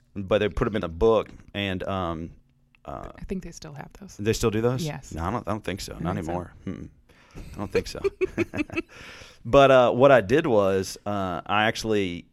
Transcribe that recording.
but they put them in a book and um uh, i think they still have those they still do those yes no i don't, I don't think so I not think anymore so. I don't think so. but uh, what I did was, uh, I actually